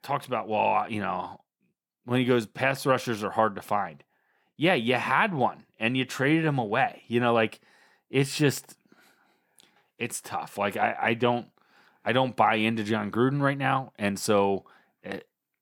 talks about well you know when he goes pass rushers are hard to find yeah you had one and you traded him away you know like it's just it's tough. Like, I, I don't I don't buy into John Gruden right now. And so